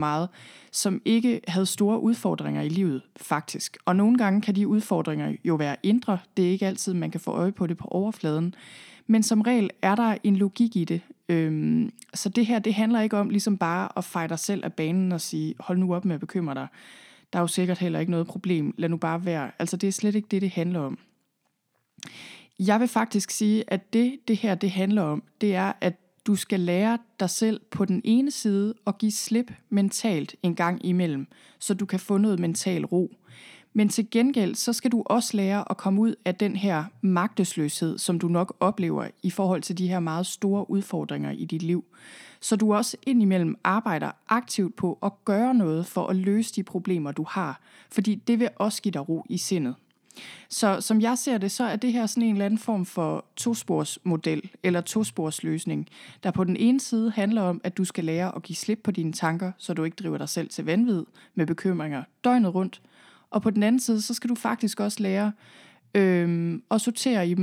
meget, som ikke havde store udfordringer i livet, faktisk. Og nogle gange kan de udfordringer jo være indre. Det er ikke altid, man kan få øje på det på overfladen. Men som regel er der en logik i det. Øhm, så det her det handler ikke om ligesom bare at fejre dig selv af banen og sige, hold nu op med at bekymre dig. Der er jo sikkert heller ikke noget problem. Lad nu bare være. Altså det er slet ikke det, det handler om. Jeg vil faktisk sige, at det, det her det handler om, det er, at du skal lære dig selv på den ene side at give slip mentalt en gang imellem, så du kan få noget mental ro. Men til gengæld, så skal du også lære at komme ud af den her magtesløshed, som du nok oplever i forhold til de her meget store udfordringer i dit liv. Så du også indimellem arbejder aktivt på at gøre noget for at løse de problemer, du har. Fordi det vil også give dig ro i sindet. Så som jeg ser det, så er det her sådan en eller anden form for tosporsmodel eller tosporsløsning. Der på den ene side handler om, at du skal lære at give slip på dine tanker, så du ikke driver dig selv til vanvid med bekymringer døgnet rundt. Og på den anden side, så skal du faktisk også lære øhm, at sortere i